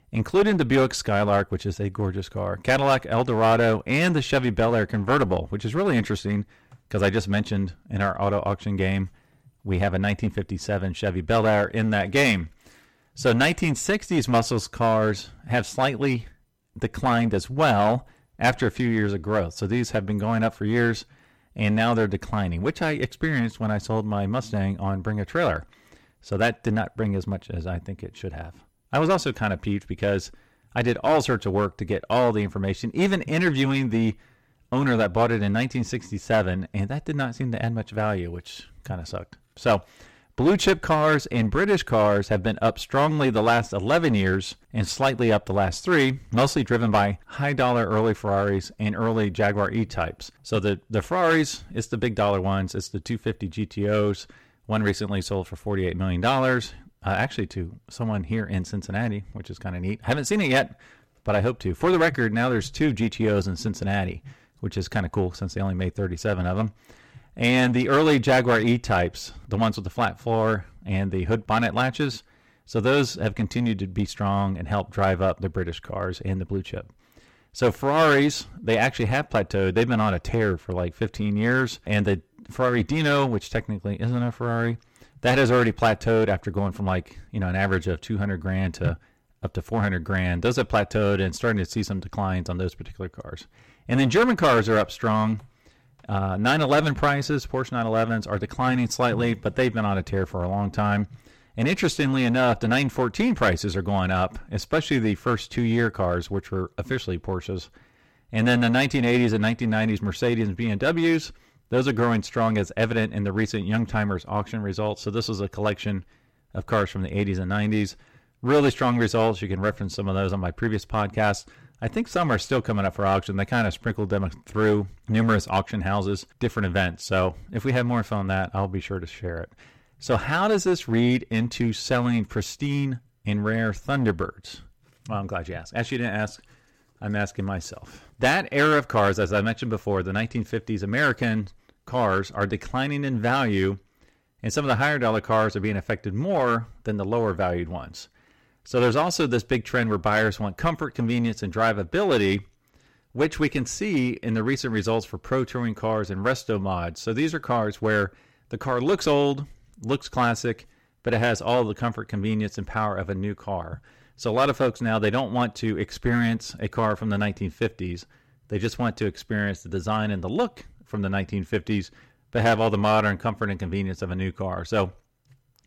including the Buick Skylark, which is a gorgeous car Cadillac Eldorado and the Chevy Bel Air convertible, which is really interesting because I just mentioned in our auto auction game, we have a 1957 Chevy Bel Air in that game. So 1960s muscles cars have slightly declined as well. After a few years of growth. So these have been going up for years and now they're declining, which I experienced when I sold my Mustang on Bring a Trailer. So that did not bring as much as I think it should have. I was also kind of peeped because I did all sorts of work to get all the information, even interviewing the owner that bought it in 1967, and that did not seem to add much value, which kind of sucked. So Blue chip cars and British cars have been up strongly the last 11 years and slightly up the last three, mostly driven by high dollar early Ferraris and early Jaguar E types. So, the, the Ferraris, it's the big dollar ones, it's the 250 GTOs. One recently sold for $48 million, uh, actually, to someone here in Cincinnati, which is kind of neat. I haven't seen it yet, but I hope to. For the record, now there's two GTOs in Cincinnati, which is kind of cool since they only made 37 of them. And the early Jaguar E types, the ones with the flat floor and the hood bonnet latches, so those have continued to be strong and help drive up the British cars and the blue chip. So, Ferraris, they actually have plateaued. They've been on a tear for like 15 years. And the Ferrari Dino, which technically isn't a Ferrari, that has already plateaued after going from like, you know, an average of 200 grand to mm-hmm. up to 400 grand. Those have plateaued and starting to see some declines on those particular cars. And then German cars are up strong. Uh, 911 prices, Porsche 911s are declining slightly, but they've been on a tear for a long time. And interestingly enough, the 914 prices are going up, especially the first two year cars, which were officially Porsches. And then the 1980s and 1990s Mercedes and BMWs, those are growing strong as evident in the recent Young Timers auction results. So, this is a collection of cars from the 80s and 90s. Really strong results. You can reference some of those on my previous podcast. I think some are still coming up for auction. They kind of sprinkled them through numerous auction houses, different events. So, if we have more info on that, I'll be sure to share it. So, how does this read into selling pristine and rare Thunderbirds? Well, I'm glad you asked. Actually, as you didn't ask. I'm asking myself. That era of cars, as I mentioned before, the 1950s American cars are declining in value, and some of the higher dollar cars are being affected more than the lower valued ones. So there's also this big trend where buyers want comfort, convenience and drivability which we can see in the recent results for pro touring cars and resto mods. So these are cars where the car looks old, looks classic, but it has all the comfort, convenience and power of a new car. So a lot of folks now they don't want to experience a car from the 1950s. They just want to experience the design and the look from the 1950s but have all the modern comfort and convenience of a new car. So